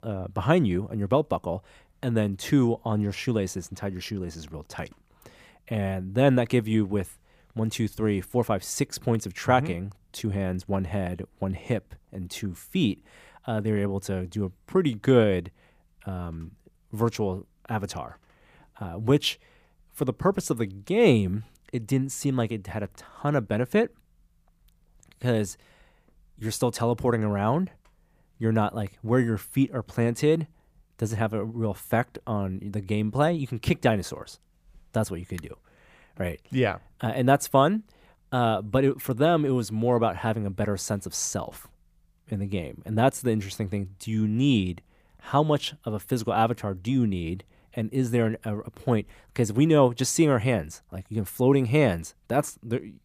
behind you on your belt buckle, and then two on your shoelaces and tied your shoelaces real tight. And then that gives you with one, two, three, four, five, six points of tracking mm-hmm. two hands, one head, one hip, and two feet. Uh, They're able to do a pretty good um, virtual avatar, uh, which for the purpose of the game, it didn't seem like it had a ton of benefit because you're still teleporting around. You're not like where your feet are planted, doesn't have a real effect on the gameplay. You can kick dinosaurs. That's what you could do. Right. Yeah. Uh, and that's fun. Uh, but it, for them, it was more about having a better sense of self in the game. And that's the interesting thing. Do you need, how much of a physical avatar do you need? And is there an, a, a point? Because we know just seeing our hands, like you can know, floating hands, that's the